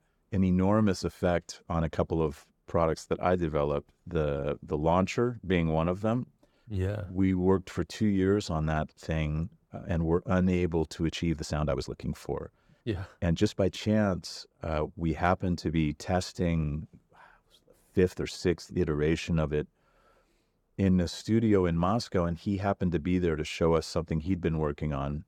An enormous effect on a couple of products that I developed. The the launcher being one of them. Yeah. We worked for two years on that thing uh, and were unable to achieve the sound I was looking for. Yeah. And just by chance, uh, we happened to be testing the fifth or sixth iteration of it in the studio in Moscow, and he happened to be there to show us something he'd been working on.